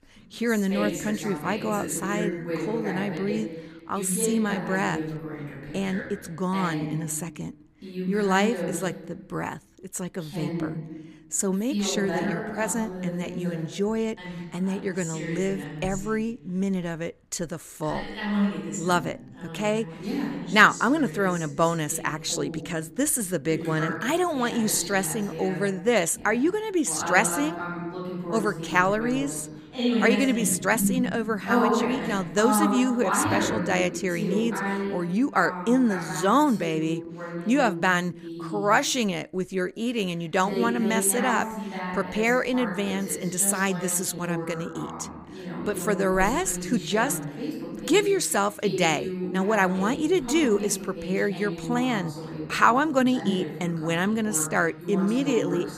Here in the North Country, if I go outside and cold and I breathe, I'll see my breath and it's gone in a second. Your life is like the breath, it's like a vapor. So make sure that you're present and that you enjoy it and that you're going to live every minute of it to the full. Love it. Okay. Now, I'm going to throw in a bonus actually, because this is the big one. And I don't want you stressing over this. Are you going to be stressing over calories? Are you going to be stressing over how much you eat? Now, those of you who have special dietary needs or you are in the zone, baby, you have been crushing it with your eating and you don't want to mess it up. Prepare in advance and decide this is what I'm going to eat. But for the rest who just give yourself a day, now what I want you to do is prepare your plan. How I'm going to eat and when I'm going to start immediately